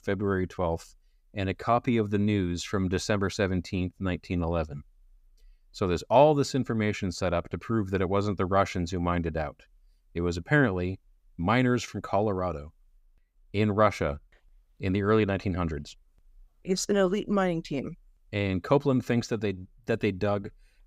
february twelfth and a copy of the news from december seventeenth nineteen eleven so there's all this information set up to prove that it wasn't the russians who mined it out it was apparently miners from colorado in russia in the early nineteen hundreds. it's an elite mining team and copeland thinks that they, that they dug